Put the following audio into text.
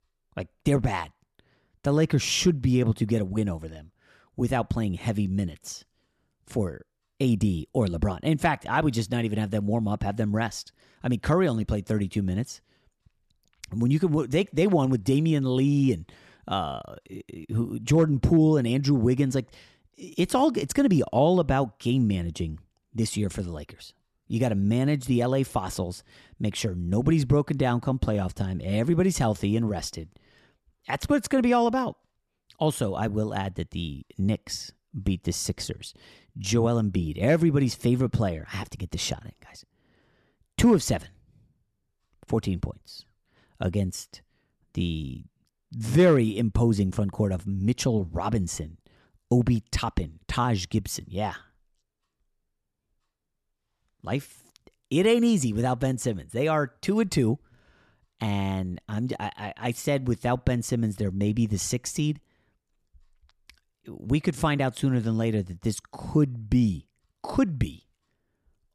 Like they're bad. The Lakers should be able to get a win over them without playing heavy minutes for AD or LeBron. In fact, I would just not even have them warm up, have them rest. I mean, Curry only played thirty-two minutes. And when you could, they they won with Damian Lee and uh who, Jordan Poole and Andrew Wiggins like it's all it's going to be all about game managing this year for the Lakers. You got to manage the LA fossils, make sure nobody's broken down come playoff time. Everybody's healthy and rested. That's what it's going to be all about. Also, I will add that the Knicks beat the Sixers. Joel Embiid, everybody's favorite player. I have to get this shot in, guys. 2 of 7. 14 points against the very imposing front court of Mitchell Robinson, Obi Toppin, Taj Gibson. Yeah. Life, it ain't easy without Ben Simmons. They are two and two. And I'm, I, I said without Ben Simmons, there may be the sixth seed. We could find out sooner than later that this could be, could be